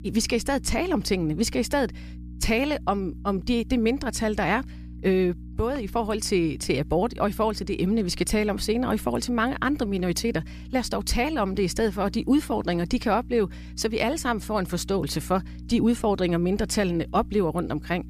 Vi skal i stedet tale om tingene. Vi skal i stedet tale om, om det de mindretal, der er både i forhold til til abort og i forhold til det emne vi skal tale om senere og i forhold til mange andre minoriteter lad os dog tale om det i stedet for at de udfordringer de kan opleve, så vi alle sammen får en forståelse for de udfordringer mindretallene oplever rundt omkring